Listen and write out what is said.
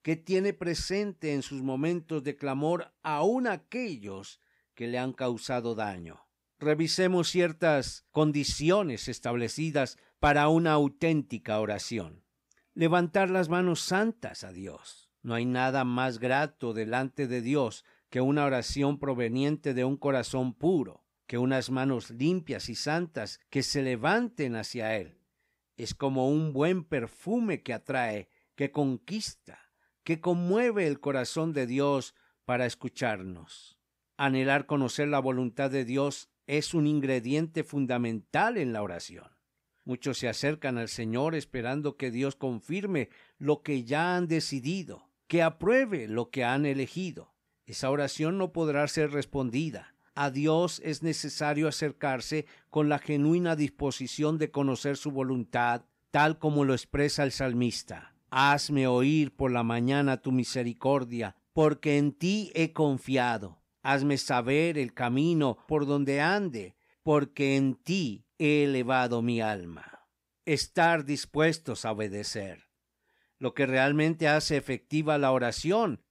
que tiene presente en sus momentos de clamor aún aquellos que le han causado daño. Revisemos ciertas condiciones establecidas para una auténtica oración. Levantar las manos santas a Dios. No hay nada más grato delante de Dios que una oración proveniente de un corazón puro, que unas manos limpias y santas que se levanten hacia Él. Es como un buen perfume que atrae, que conquista que conmueve el corazón de Dios para escucharnos. Anhelar conocer la voluntad de Dios es un ingrediente fundamental en la oración. Muchos se acercan al Señor esperando que Dios confirme lo que ya han decidido, que apruebe lo que han elegido. Esa oración no podrá ser respondida. A Dios es necesario acercarse con la genuina disposición de conocer su voluntad, tal como lo expresa el salmista. Hazme oír por la mañana tu misericordia, porque en ti he confiado. Hazme saber el camino por donde ande, porque en ti he elevado mi alma. Estar dispuestos a obedecer. Lo que realmente hace efectiva la oración